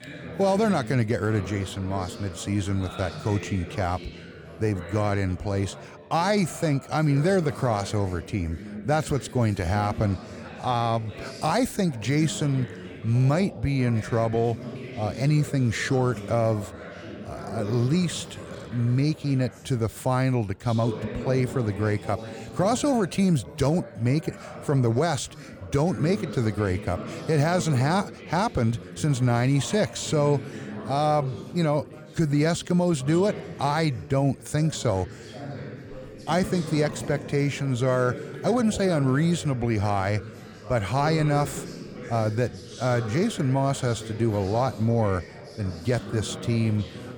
Well, they're not going to get rid of Jason Moss midseason with that coaching cap they've got in place. I think, I mean, they're the crossover team. That's what's going to happen. Um, I think Jason might be in trouble, uh, anything short of. Uh, at least making it to the final to come out to play for the gray cup. crossover teams don't make it from the west, don't make it to the gray cup. it hasn't ha- happened since 96. so, uh, you know, could the eskimos do it? i don't think so. i think the expectations are, i wouldn't say unreasonably high, but high enough uh, that uh, jason moss has to do a lot more than get this team,